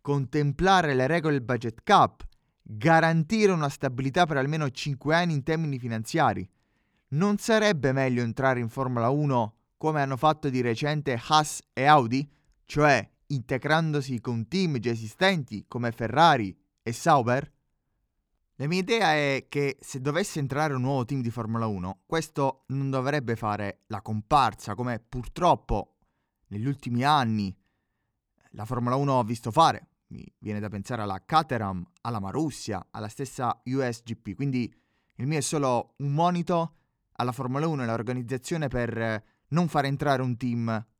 contemplare le regole del budget cap, garantire una stabilità per almeno 5 anni in termini finanziari, non sarebbe meglio entrare in Formula 1 come hanno fatto di recente Haas e Audi? cioè integrandosi con team già esistenti come Ferrari e Sauber? La mia idea è che se dovesse entrare un nuovo team di Formula 1, questo non dovrebbe fare la comparsa come purtroppo negli ultimi anni la Formula 1 ha visto fare. Mi viene da pensare alla Caterham, alla Marussia, alla stessa USGP. Quindi il mio è solo un monito alla Formula 1 e all'organizzazione per non far entrare un team